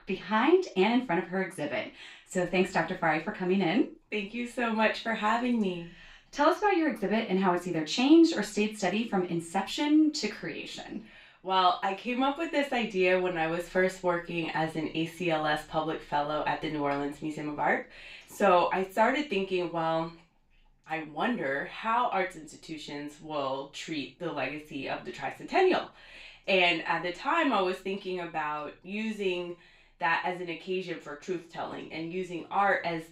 behind and in front of her exhibit. So thanks, Dr. Fari, for coming in. Thank you so much for having me. Tell us about your exhibit and how it's either changed or stayed steady from inception to creation. Well, I came up with this idea when I was first working as an ACLS public fellow at the New Orleans Museum of Art. So I started thinking, well, I wonder how arts institutions will treat the legacy of the tricentennial. And at the time, I was thinking about using that as an occasion for truth telling and using art as